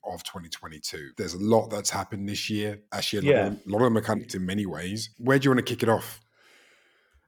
of 2022. There's a lot that's happened this year. Actually, a lot, yeah. of, a lot of them are kind of, in many ways. Where do you want to kick it off?